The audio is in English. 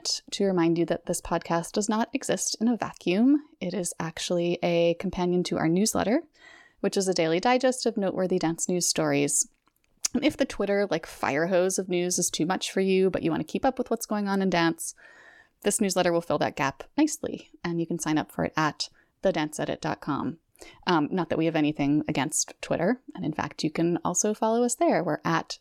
to remind you that this podcast does not exist in a vacuum. It is actually a companion to our newsletter, which is a daily digest of noteworthy dance news stories. If the Twitter, like, fire hose of news is too much for you, but you want to keep up with what's going on in dance, this newsletter will fill that gap nicely. And you can sign up for it at thedancedit.com. Um, not that we have anything against Twitter. And in fact, you can also follow us there. We're at